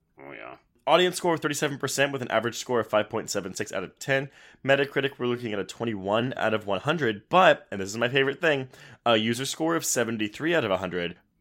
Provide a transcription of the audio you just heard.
Oh yeah. Audience score of 37 percent with an average score of 5.76 out of 10. Metacritic, we're looking at a 21 out of 100. But and this is my favorite thing, a user score of 73 out of 100.